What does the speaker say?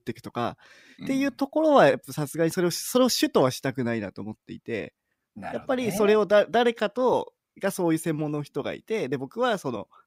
っていくとか、うん、っていうところはさすがにそれを主とはしたくないなと思っていて。ね、やっぱりそれをだ誰かとがそういう専門の人がいてで僕はそのど